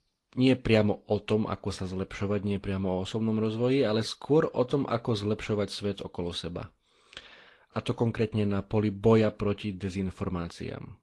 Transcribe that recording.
nie priamo o tom, ako sa zlepšovať, nie priamo o osobnom rozvoji, ale skôr o tom, ako zlepšovať svet okolo seba. A to konkrétne na poli boja proti dezinformáciám,